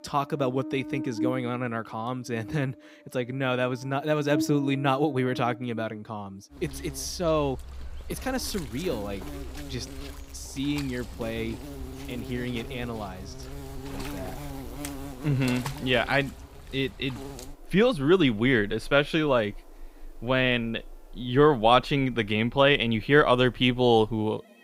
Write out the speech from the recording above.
talk about what they think is going on in our comms and then it's like no that was not that was absolutely not what we were talking about in comms it's it's so it's kind of surreal like just seeing your play and hearing it analyzed like that. Mm-hmm. Yeah, I it it feels really weird especially like. When you're watching the gameplay and you hear other people